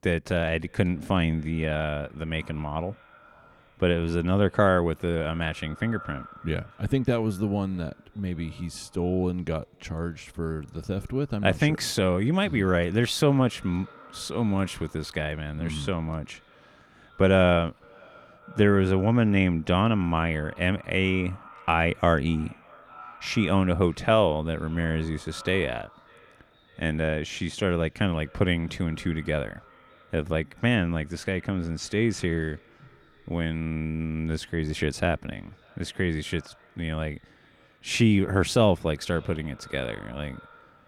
that uh, i couldn't find the, uh, the make and model but it was another car with a, a matching fingerprint yeah i think that was the one that maybe he stole and got charged for the theft with i think sure. so you might mm-hmm. be right there's so much so much with this guy man there's mm-hmm. so much but uh there was a woman named Donna Meyer, M A I R E. She owned a hotel that Ramirez used to stay at, and uh, she started like kind of like putting two and two together, of like, man, like this guy comes and stays here when this crazy shit's happening. This crazy shit's, you know, like she herself like started putting it together. Like